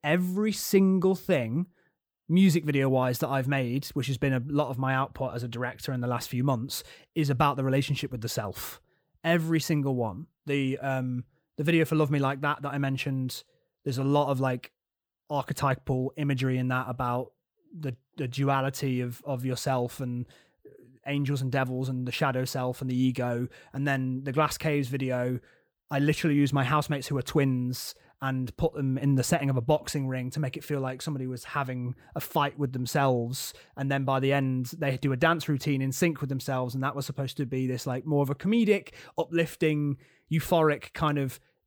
every single thing music video wise that i've made which has been a lot of my output as a director in the last few months is about the relationship with the self every single one the um the video for love me like that that i mentioned there's a lot of like archetypal imagery in that about the the duality of of yourself and angels and devils and the shadow self and the ego and then the glass caves video I literally used my housemates who were twins and put them in the setting of a boxing ring to make it feel like somebody was having a fight with themselves. And then by the end, they do a dance routine in sync with themselves. And that was supposed to be this like more of a comedic, uplifting, euphoric kind of